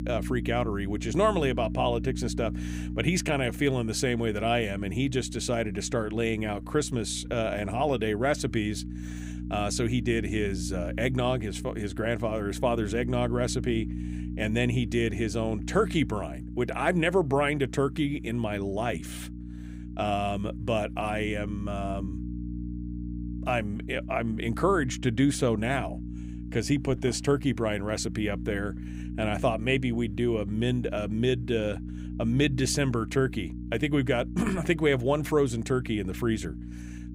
Freak Outery, which is normally about politics and stuff, but he's kind of feeling the same way that I am, and he just decided to start laying out Christmas uh, and holiday recipes. Uh, so he did his uh, eggnog, his his grandfather his father's eggnog recipe, and then he did his own turkey brine, which I've never brined a turkey in my life, um, but I am am um, I'm, I'm encouraged to do so now. Because he put this turkey brine recipe up there, and I thought maybe we'd do a mid a mid uh, a mid December turkey. I think we've got I think we have one frozen turkey in the freezer